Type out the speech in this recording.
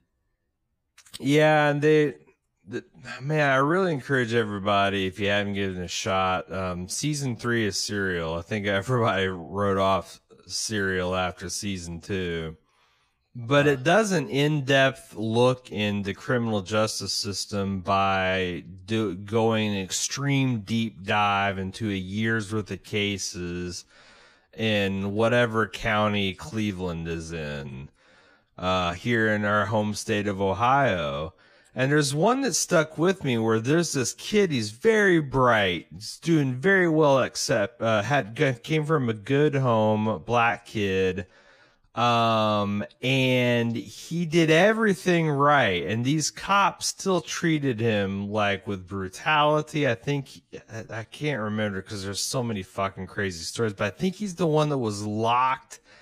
Yeah, and they. I mean, I really encourage everybody if you haven't given it a shot. Um, season three is serial. I think everybody wrote off serial after season two. But it does an in-depth look in the criminal justice system by do, going an extreme deep dive into a year's worth of cases in whatever county Cleveland is in uh, here in our home state of Ohio. And there's one that stuck with me where there's this kid. He's very bright. He's doing very well, except uh, had came from a good home, a black kid um and he did everything right and these cops still treated him like with brutality i think i can't remember cuz there's so many fucking crazy stories but i think he's the one that was locked